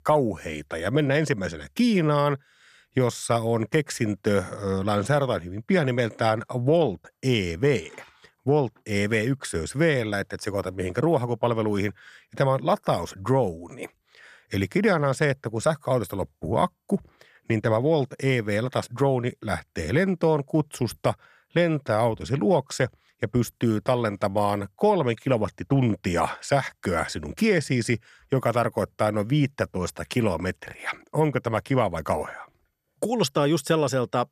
kauheita. Ja mennään ensimmäisenä Kiinaan, jossa on keksintö lanseerataan hyvin pian Volt EV. Volt EV 1 V, että se kohtaa mihinkään ruohakupalveluihin. Ja tämä on latausdrouni. Eli ideana on se, että kun sähköautosta loppuu akku, niin tämä Volt EV lataa drone lähtee lentoon kutsusta, lentää autosi luokse ja pystyy tallentamaan kolme kilowattituntia sähköä sinun kiesiisi, joka tarkoittaa noin 15 kilometriä. Onko tämä kiva vai kauhea? Kuulostaa just sellaiselta